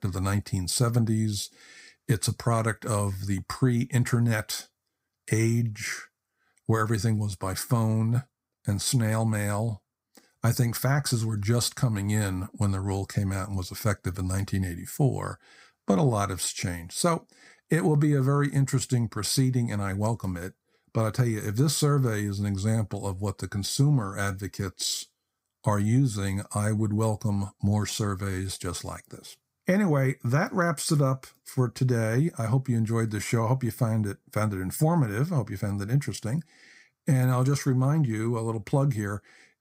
of the 1970s. It's a product of the pre internet age where everything was by phone and snail mail. I think faxes were just coming in when the rule came out and was effective in 1984, but a lot has changed. So, it will be a very interesting proceeding and I welcome it, but I tell you if this survey is an example of what the consumer advocates are using, I would welcome more surveys just like this. Anyway, that wraps it up for today. I hope you enjoyed the show. I hope you found it found it informative, I hope you found it interesting. And I'll just remind you a little plug here.